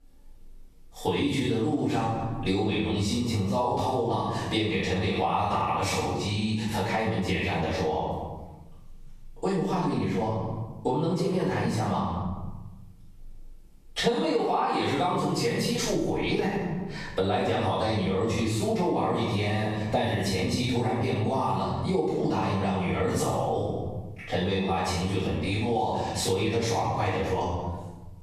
”回去的路上。刘美荣心情糟透了，便给陈卫华打了手机。他开门见山地说：“我有话对你说，我们能见面谈一下吗？”陈卫华也是刚从前妻处回来，本来讲好带女儿去苏州玩一天，但是前妻突然变卦了，又不答应让女儿走。陈卫华情绪很低落，所以他爽快地说